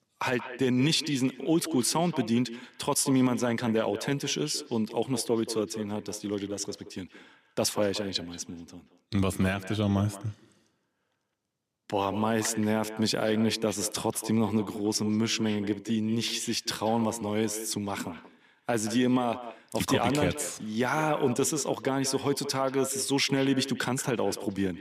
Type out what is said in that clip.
halt, der nicht diesen Oldschool-Sound bedient, trotzdem jemand sein kann, der authentisch ist und auch eine Story zu erzählen hat, dass die Leute das respektieren. Das feiere ich eigentlich am meisten momentan. Und was nervt dich am meisten? Boah, am meisten nervt mich eigentlich, dass es trotzdem noch eine große Mischmenge gibt, die nicht sich trauen, was Neues zu machen. Also, die immer auf die, die anderen. Cats. Ja, und das ist auch gar nicht so. Heutzutage ist es so schnelllebig, du kannst halt ausprobieren.